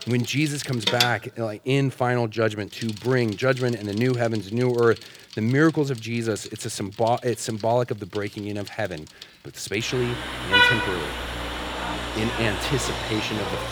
When Jesus comes back in final judgment to bring judgment and the new heavens, new earth, the miracles of Jesus, it's, a symb- it's symbolic of the breaking in of heaven, both spatially and temporally. In anticipation of the